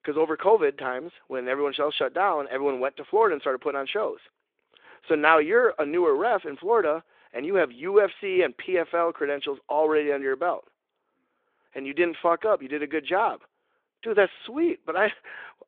Cause over COVID times, when everyone else shut down, everyone went to Florida and started putting on shows. So now you're a newer ref in Florida and you have UFC and PFL credentials already under your belt. And you didn't fuck up. You did a good job. Dude, that's sweet, but I,